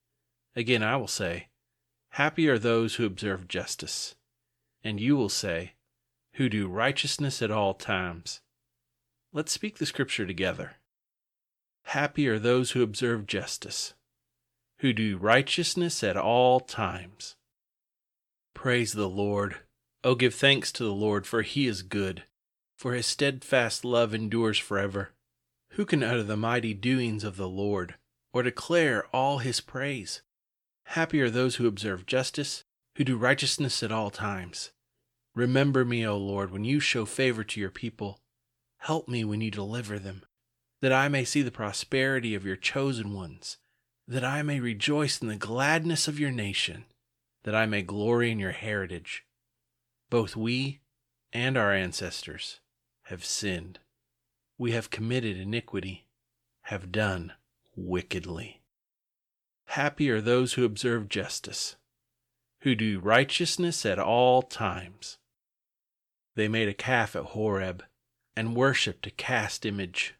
Again, I will say, Happy are those who observe justice. And you will say, who do righteousness at all times? Let's speak the scripture together. Happy are those who observe justice, who do righteousness at all times. Praise the Lord. Oh, give thanks to the Lord, for he is good, for his steadfast love endures forever. Who can utter the mighty doings of the Lord or declare all his praise? Happy are those who observe justice, who do righteousness at all times. Remember me, O Lord, when you show favor to your people. Help me when you deliver them, that I may see the prosperity of your chosen ones, that I may rejoice in the gladness of your nation, that I may glory in your heritage. Both we and our ancestors have sinned. We have committed iniquity, have done wickedly. Happy are those who observe justice, who do righteousness at all times. They made a calf at Horeb and worshipped a cast image.